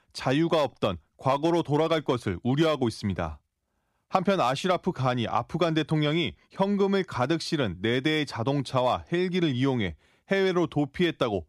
자유가 없던 과거로 돌아갈 것을 우려하고 있습니다. 한편 아슈라프간이 아프간 대통령이 현금을 가득 실은 4대의 자동차와 헬기를 이용해 해외로 도피했다고